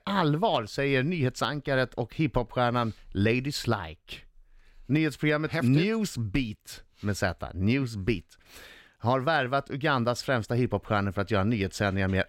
allvar, säger nyhetsankaret och hiphopstjärnan Ladies Like. Nyhetsprogrammet Häftigt. Newsbeat, med Z. Newsbeat. Har värvat Ugandas främsta hiphopstjärnor för att göra nyhetssändningar mer